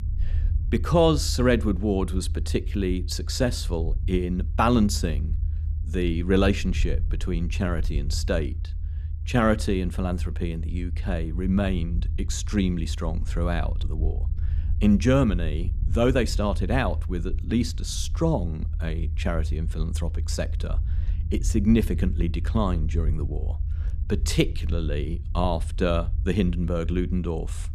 Because Sir Edward Ward was particularly successful in balancing the relationship between charity and state, charity and philanthropy in the UK remained extremely strong throughout the war. In Germany, though they started out with at least as strong a charity and philanthropic sector, it significantly declined during the war. Particularly after the Hindenburg Ludendorff